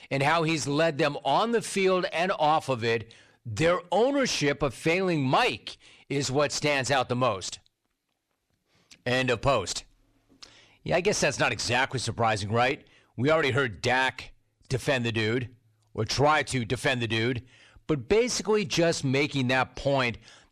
and how he's led them on the field and off of it. Their ownership of failing Mike. Is what stands out the most. End of post. Yeah, I guess that's not exactly surprising, right? We already heard Dak defend the dude or try to defend the dude, but basically just making that point